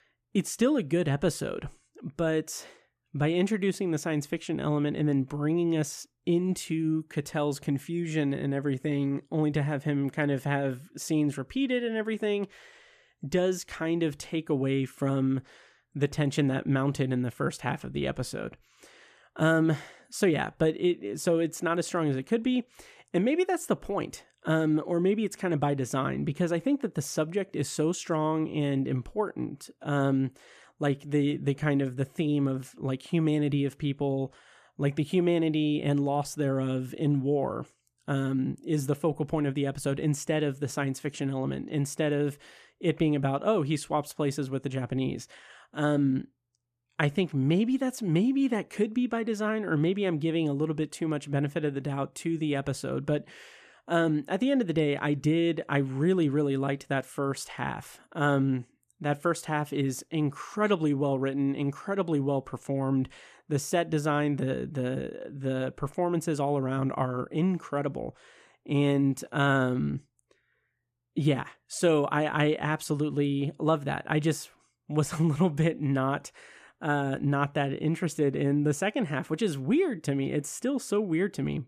It's still a good episode, but. By introducing the science fiction element and then bringing us into Cattell's confusion and everything only to have him kind of have scenes repeated and everything does kind of take away from the tension that mounted in the first half of the episode um so yeah but it so it's not as strong as it could be, and maybe that's the point um or maybe it's kind of by design because I think that the subject is so strong and important um like the the kind of the theme of like humanity of people, like the humanity and loss thereof in war um is the focal point of the episode instead of the science fiction element instead of it being about oh, he swaps places with the Japanese um I think maybe that's maybe that could be by design or maybe I'm giving a little bit too much benefit of the doubt to the episode, but um at the end of the day i did i really really liked that first half um. That first half is incredibly well written, incredibly well performed. The set design, the the the performances all around are incredible. And um yeah, so I, I absolutely love that. I just was a little bit not uh not that interested in the second half, which is weird to me. It's still so weird to me.